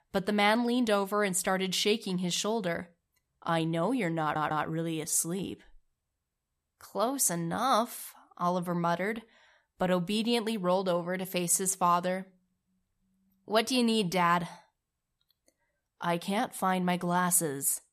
but the man leaned over and started shaking his shoulder. I know you're not really asleep. Close enough, Oliver muttered, but obediently rolled over to face his father. What do you need, Dad? I can't find my glasses.